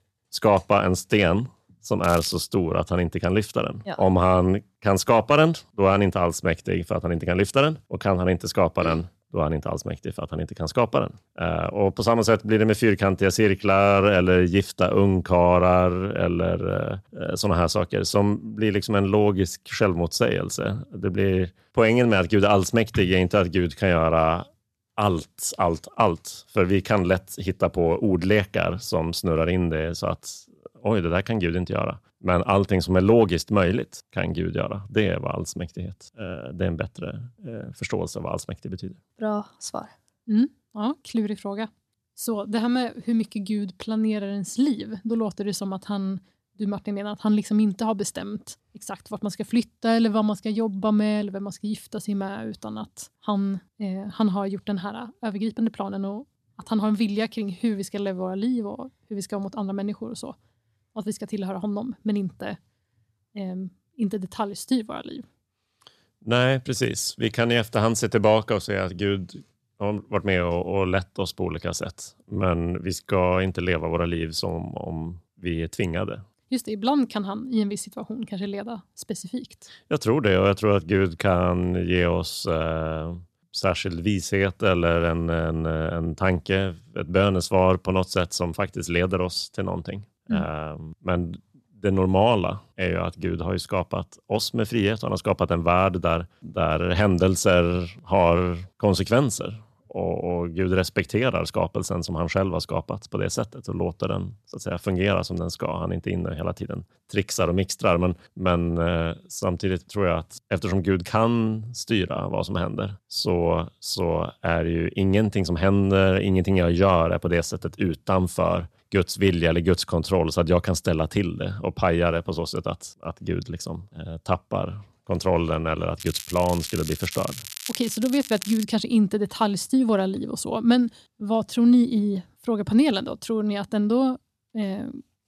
skapa en sten som är så stor att han inte kan lyfta den? Ja. Om han kan skapa den, då är han inte alls mäktig för att han inte kan lyfta den. Och kan han inte skapa mm. den då är han inte allsmäktig för att han inte kan skapa den. Och På samma sätt blir det med fyrkantiga cirklar, eller gifta ungkarlar eller sådana här saker. Som blir liksom en logisk självmotsägelse. Det blir... Poängen med att Gud är allsmäktig är inte att Gud kan göra allt, allt, allt. För vi kan lätt hitta på ordlekar som snurrar in det så att oj, det där kan Gud inte göra. Men allting som är logiskt möjligt kan Gud göra. Det är vad allsmäktighet Det är en bättre förståelse av vad allsmäktighet betyder. Bra svar. Mm. Ja, Klurig fråga. Så Det här med hur mycket Gud planerar ens liv. Då låter det som att han du Martin menar, att han liksom inte har bestämt exakt vart man ska flytta, eller vad man ska jobba med eller vem man ska gifta sig med, utan att han, eh, han har gjort den här övergripande planen och att han har en vilja kring hur vi ska leva våra liv och hur vi ska vara mot andra människor och så. Och att vi ska tillhöra honom, men inte, eh, inte detaljstyra våra liv. Nej, precis. Vi kan i efterhand se tillbaka och säga att Gud har varit med och, och lett oss på olika sätt, men vi ska inte leva våra liv som om vi är tvingade. Just det, ibland kan han i en viss situation kanske leda specifikt. Jag tror det, och jag tror att Gud kan ge oss äh, särskild vishet eller en, en, en tanke, ett bönesvar på något sätt som faktiskt leder oss till någonting. Mm. Men det normala är ju att Gud har ju skapat oss med frihet och han har skapat en värld där, där händelser har konsekvenser. Och, och Gud respekterar skapelsen som han själv har skapat på det sättet och låter den så att säga, fungera som den ska. Han är inte inne hela tiden trixar och mixtrar. Men, men samtidigt tror jag att eftersom Gud kan styra vad som händer så, så är ju ingenting som händer, ingenting jag gör är på det sättet utanför Guds vilja eller Guds kontroll, så att jag kan ställa till det och paja det på så sätt att, att Gud liksom, eh, tappar kontrollen, eller att Guds plan skulle bli förstörd. Okej, så då vet vi att Gud kanske inte detaljstyr våra liv. och så. Men vad tror ni i frågepanelen? Då? Tror ni att ändå eh,